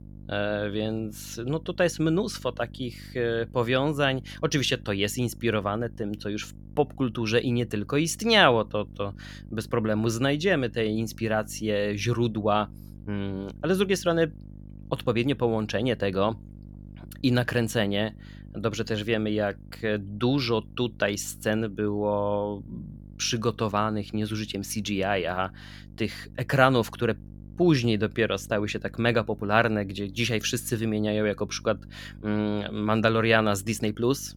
Więc no, tutaj jest mnóstwo takich powiązań. Oczywiście to jest inspirowane tym, co już w popkulturze i nie tylko istniało. To, to bez problemu znajdziemy te inspiracje, źródła. Ale z drugiej strony, odpowiednie połączenie tego i nakręcenie. Dobrze też wiemy, jak dużo tutaj scen było. Przygotowanych nie z użyciem CGI, a tych ekranów, które później dopiero stały się tak mega popularne, gdzie dzisiaj wszyscy wymieniają, jako przykład Mandaloriana z Disney,